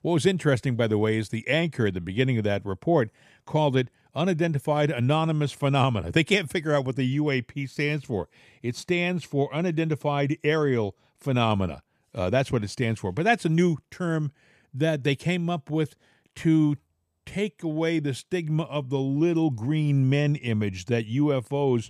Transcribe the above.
What was interesting, by the way, is the anchor at the beginning of that report called it unidentified anonymous phenomena. They can't figure out what the UAP stands for. It stands for unidentified aerial phenomena. Uh, that's what it stands for. But that's a new term that they came up with to take away the stigma of the little green men image that UFOs